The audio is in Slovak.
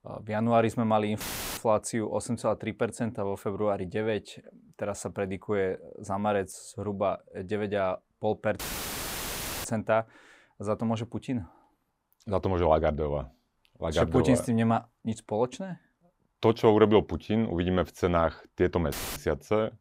V januári sme mali infláciu 8,3%, vo februári 9%, teraz sa predikuje za marec zhruba 9,5%. Za to môže Putin? Za to môže Lagardeová. Lagardeová. Putin s tým nemá nič spoločné? To, čo urobil Putin, uvidíme v cenách tieto mesiace,